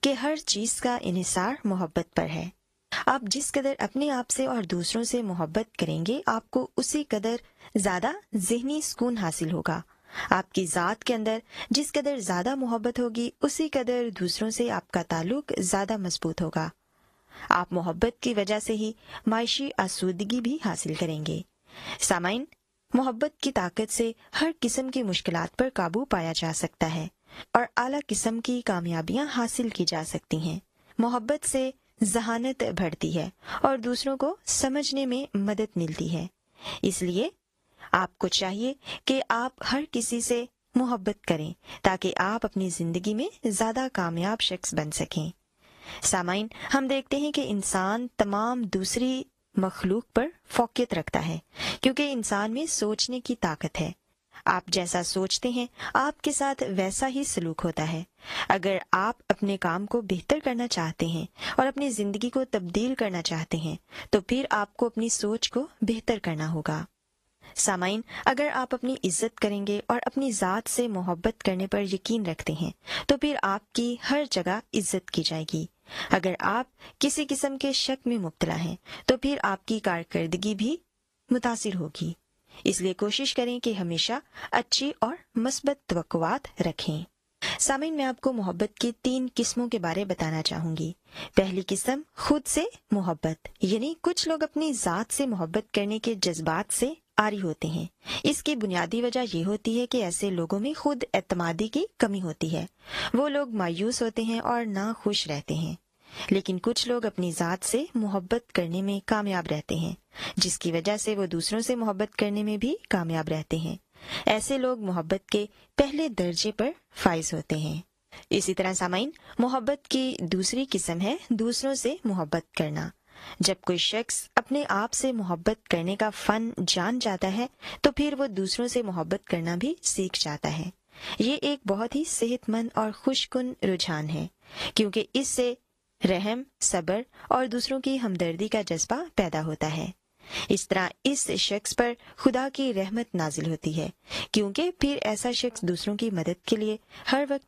کہ ہر چیز کا انحصار محبت پر ہے آپ جس قدر اپنے آپ سے اور دوسروں سے محبت کریں گے آپ کو اسی قدر زیادہ ذہنی سکون حاصل ہوگا آپ کی ذات کے اندر جس قدر زیادہ محبت ہوگی اسی قدر دوسروں سے آپ کا تعلق زیادہ مضبوط ہوگا آپ محبت کی وجہ سے ہی معاشی آسودگی بھی حاصل کریں گے سامعین محبت کی طاقت سے ہر قسم کی مشکلات پر قابو پایا جا سکتا ہے اور اعلیٰ قسم کی کامیابیاں حاصل کی جا سکتی ہیں محبت سے ذہانت بڑھتی ہے اور دوسروں کو سمجھنے میں مدد ملتی ہے اس لیے آپ کو چاہیے کہ آپ ہر کسی سے محبت کریں تاکہ آپ اپنی زندگی میں زیادہ کامیاب شخص بن سکیں سامعین ہم دیکھتے ہیں کہ انسان تمام دوسری مخلوق پر فوقیت رکھتا ہے کیونکہ انسان میں سوچنے کی طاقت ہے آپ جیسا سوچتے ہیں آپ کے ساتھ ویسا ہی سلوک ہوتا ہے اگر آپ اپنے کام کو بہتر کرنا چاہتے ہیں اور اپنی زندگی کو تبدیل کرنا چاہتے ہیں تو پھر آپ کو اپنی سوچ کو بہتر کرنا ہوگا سامعین اگر آپ اپنی عزت کریں گے اور اپنی ذات سے محبت کرنے پر یقین رکھتے ہیں تو پھر آپ کی ہر جگہ عزت کی جائے گی اگر آپ کسی قسم کے شک میں مبتلا ہیں تو پھر آپ کی کارکردگی بھی متاثر ہوگی اس لیے کوشش کریں کہ ہمیشہ اچھی اور مثبت توقعات رکھیں سامعین میں آپ کو محبت کی تین قسموں کے بارے بتانا چاہوں گی پہلی قسم خود سے محبت یعنی کچھ لوگ اپنی ذات سے محبت کرنے کے جذبات سے آری ہوتے ہیں اس کی بنیادی وجہ یہ ہوتی ہے کہ ایسے لوگوں میں خود اعتمادی کی کمی ہوتی ہے وہ لوگ مایوس ہوتے ہیں اور نہ خوش رہتے ہیں لیکن کچھ لوگ اپنی ذات سے محبت کرنے میں کامیاب رہتے ہیں جس کی وجہ سے وہ دوسروں سے محبت کرنے میں بھی کامیاب رہتے ہیں ایسے لوگ محبت کے پہلے درجے پر فائز ہوتے ہیں اسی طرح سامعین محبت کی دوسری قسم ہے دوسروں سے محبت کرنا جب کوئی شخص اپنے آپ سے محبت کرنے کا فن جان جاتا ہے تو پھر وہ دوسروں سے محبت کرنا بھی سیکھ جاتا ہے یہ ایک بہت ہی صحت مند اور خوش کن رجحان ہے کیونکہ اس سے رحم صبر اور دوسروں کی ہمدردی کا جذبہ پیدا ہوتا ہے اس طرح اس شخص پر خدا کی رحمت نازل ہوتی ہے کیونکہ پھر ایسا شخص دوسروں کی مدد کے لیے ہر